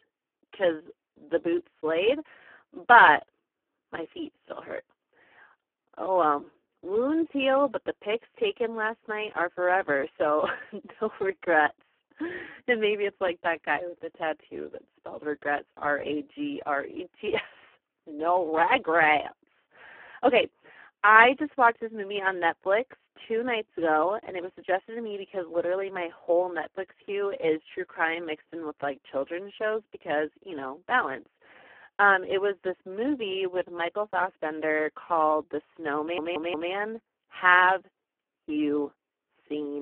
cuz the boots slayed, but my feet still hurt. Oh well, wounds heal but the pics taken last night are forever. So no regrets. And maybe it's like that guy with the tattoo that spelled regrets R A G R E T S. No rag regrets. Okay. I just watched this movie on Netflix two nights ago, and it was suggested to me because literally my whole Netflix queue is true crime mixed in with like children's shows because, you know, balance. Um, it was this movie with Michael Fassbender called The Snowman. Have you